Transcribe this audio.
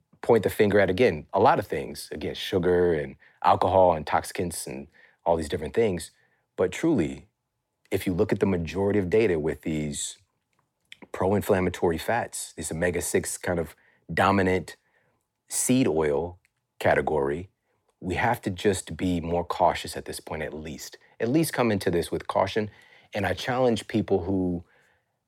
point the finger at, again, a lot of things, again, sugar and alcohol and toxicants and all these different things. But truly, if you look at the majority of data with these pro inflammatory fats, this omega 6 kind of dominant seed oil category, we have to just be more cautious at this point, at least. At least come into this with caution. And I challenge people who